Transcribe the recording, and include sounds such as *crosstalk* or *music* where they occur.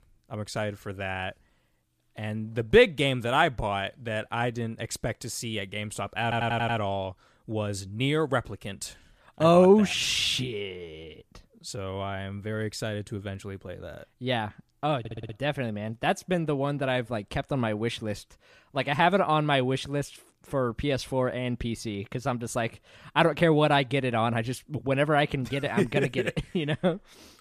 I'm excited for that. And the big game that I bought that I didn't expect to see at GameStop at all was Near Replicant. I oh shit. So I am very excited to eventually play that. Yeah. Oh, definitely, man. That's been the one that I've like kept on my wish list. Like I have it on my wish list. For PS4 and PC, because I'm just like, I don't care what I get it on. I just, whenever I can get it, I'm going to get *laughs* it, you know?